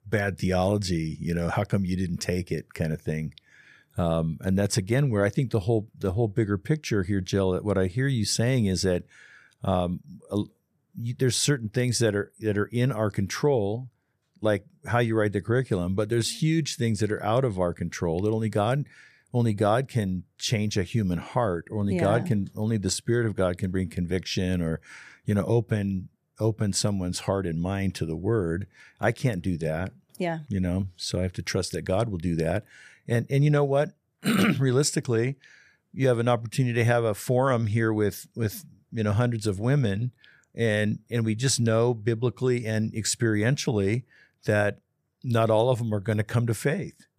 bad theology. You know, how come you didn't take it kind of thing. Um, and that's again where I think the whole the whole bigger picture here, Jill. That what I hear you saying is that um, uh, you, there's certain things that are that are in our control, like how you write the curriculum. But there's huge things that are out of our control that only God only God can change a human heart, or only yeah. God can only the Spirit of God can bring conviction or you know open open someone's heart and mind to the Word. I can't do that. Yeah, you know, so I have to trust that God will do that. And, and you know what, realistically, you have an opportunity to have a forum here with with you know hundreds of women, and and we just know biblically and experientially that not all of them are going to come to faith,